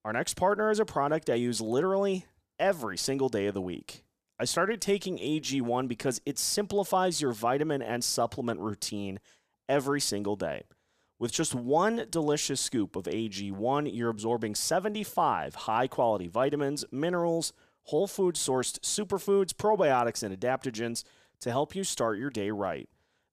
Our next partner is a product I use literally every single day of the week. I started taking AG1 because it simplifies your vitamin and supplement routine every single day. With just one delicious scoop of AG1, you're absorbing 75 high quality vitamins, minerals, whole food sourced superfoods, probiotics, and adaptogens to help you start your day right.